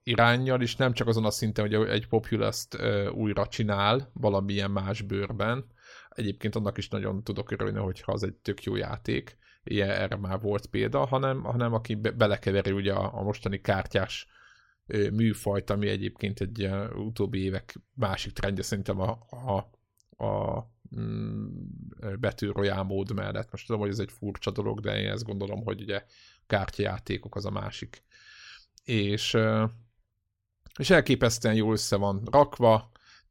irányjal, és nem csak azon a szinten, hogy egy populist újra csinál valamilyen más bőrben. Egyébként annak is nagyon tudok örülni, hogyha az egy tök jó játék, ilyen erre már volt példa, hanem, hanem aki belekeveri ugye a, mostani kártyás műfajt, ami egyébként egy utóbbi évek másik trendje szerintem a, a, a Betű mód mellett. Most tudom, hogy ez egy furcsa dolog, de én ezt gondolom, hogy ugye kártyajátékok, az a másik. És, és elképesztően jó össze van rakva,